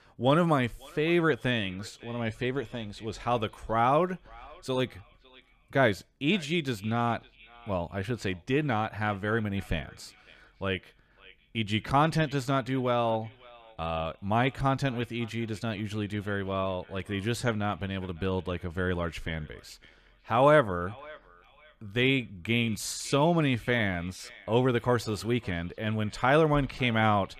One of my favorite things. One of my favorite things was how the crowd. So like, guys, EG does not. Well, I should say, did not have very many fans. Like, EG content does not do well. Uh, my content with EG does not usually do very well. Like, they just have not been able to build like a very large fan base. However. They gained so many fans over the course of this weekend. And when Tyler 1 came out